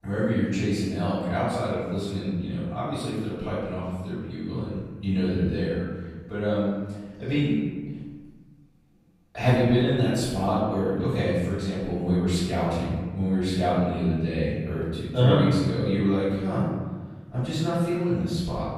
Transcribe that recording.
wherever you're chasing elk outside of listening you know obviously if they're piping off if they're bugling you know they're there but um i mean have you been in that spot where okay for example when we were scouting when we were scouting the other day or two three uh-huh. weeks ago you were like huh i'm just not feeling this spot